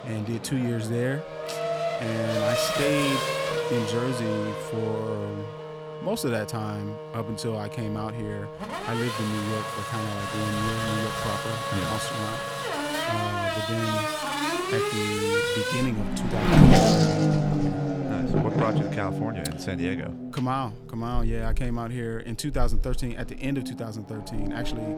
and did two years there and i stayed in jersey for most of that time up until i came out here i lived in new york for kind of like one year new york proper and bounced yeah. around uh, but then at the beginning of 2014 is when i came out here nice what brought you to california and san diego come on come on yeah i came out here in 2013 at the end of 2013 actually